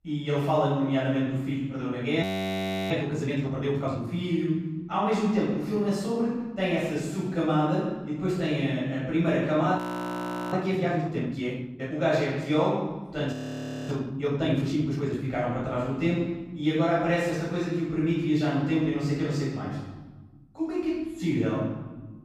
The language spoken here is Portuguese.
E ele fala nomeadamente do filho que perdeu na guerra, o casamento que ele perdeu por causa do filho. Ao mesmo tempo que o filme é sobre, tem essa subcamada e depois tem a, a primeira camada que é viagens no tempo, que é uh, o gajo é arqueólogo. Portanto, ele, ele tem um fascínio com as coisas que ficaram para trás no tempo e agora aparece esta coisa que o permite viajar no tempo e não sei que, não sei que mais. Como é que é possível?